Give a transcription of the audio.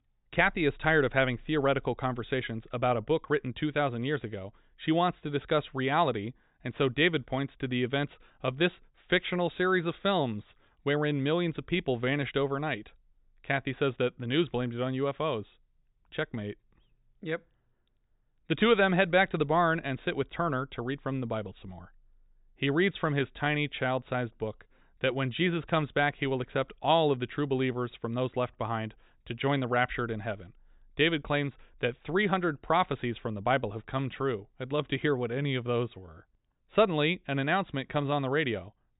Kathy is tired of having theoretical conversations about a book written 2,000 years ago. She wants to discuss reality. And so David points to the events of this fictional series of films wherein millions of people vanished overnight. Kathy says that the news blamed it on UFOs. Checkmate. Yep. The two of them head back to the barn and sit with Turner to read from the Bible some more. He reads from his tiny, child sized book that when Jesus comes back, he will accept all of the true believers from those left behind to join the raptured in heaven. David claims that 300 prophecies from the Bible have come true. I'd love to hear what any of those were. Suddenly, an announcement comes on the radio.